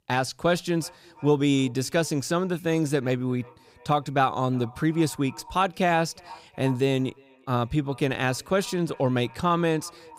ask questions. We'll be discussing some of the things that maybe we talked about on the previous week's podcast. And then uh, people can ask questions or make comments